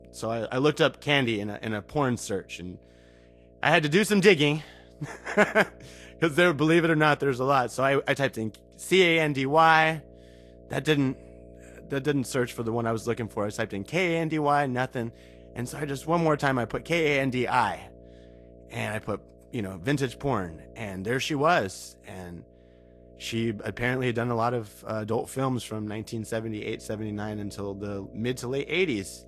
So I, I looked up Candy in a, in a porn search and I had to do some digging. Because there, believe it or not, there's a lot. So I, I typed in C A N D Y. That didn't that didn't search for the one I was looking for. I typed in K A N D Y. Nothing. And so I just one more time I put K A N D I, and I put you know vintage porn, and there she was. And she apparently had done a lot of uh, adult films from 1978, 79 until the mid to